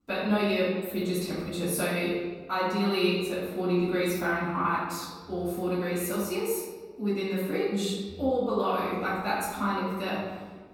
but know your fridge's temperature. So ideally, it's at forty degrees Fahrenheit or four degrees Celsius within the fridge mm-hmm. or below. Like that's kind of the